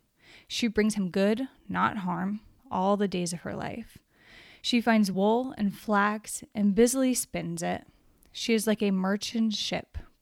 She brings him good, not harm, all the days of her life. She finds wool and flax and busily spins it. She is like a merchant ship,